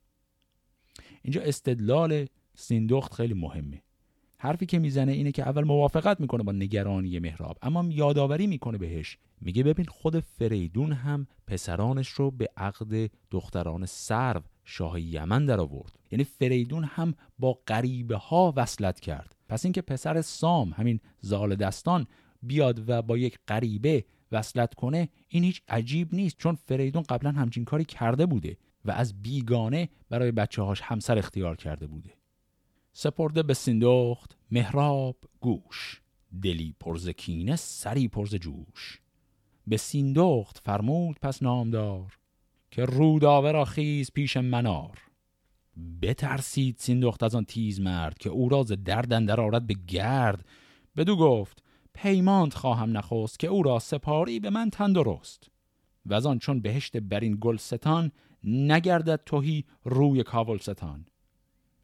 اینجا استدلال سندخت خیلی مهمه حرفی که میزنه اینه که اول موافقت میکنه با نگرانی مهراب اما یادآوری میکنه بهش میگه ببین خود فریدون هم پسرانش رو به عقد دختران سرو شاه یمن در آورد یعنی فریدون هم با غریبه ها وصلت کرد پس اینکه پسر سام همین زال دستان بیاد و با یک غریبه وصلت کنه این هیچ عجیب نیست چون فریدون قبلا همچین کاری کرده بوده و از بیگانه برای بچه هاش همسر اختیار کرده بوده سپرده به سندخت مهراب گوش دلی پرز کینه سری پرز جوش به سیندخت فرمود پس نامدار که روداوه را خیز پیش منار بترسید سیندخت از آن تیز مرد که او راز دردن در آرد به گرد بدو گفت پیمانت خواهم نخواست که او را سپاری به من تندرست و از آن چون بهشت برین گل ستان نگردد توهی روی کاول ستان